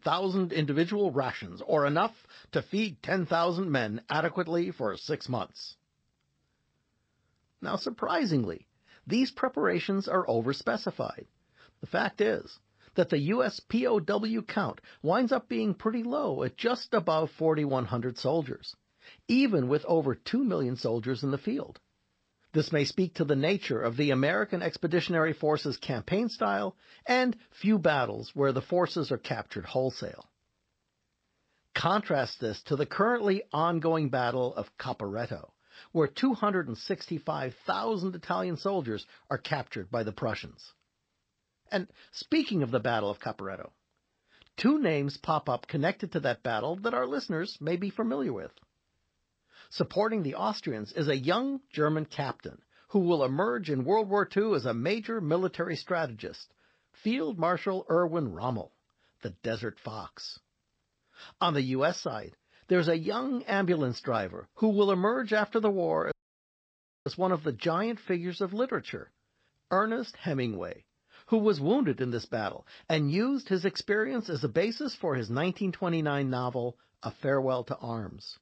individual rations, or enough to feed 10,000 men adequately for six months. Now, surprisingly, these preparations are overspecified. The fact is that the U.S. POW count winds up being pretty low at just above 4,100 soldiers, even with over 2 million soldiers in the field. This may speak to the nature of the American Expeditionary Forces campaign style and few battles where the forces are captured wholesale. Contrast this to the currently ongoing Battle of Caporetto. Where 265,000 Italian soldiers are captured by the Prussians. And speaking of the Battle of Caporetto, two names pop up connected to that battle that our listeners may be familiar with. Supporting the Austrians is a young German captain who will emerge in World War II as a major military strategist, Field Marshal Erwin Rommel, the Desert Fox. On the U.S. side, there's a young ambulance driver who will emerge after the war as one of the giant figures of literature, Ernest Hemingway, who was wounded in this battle and used his experience as a basis for his 1929 novel, A Farewell to Arms.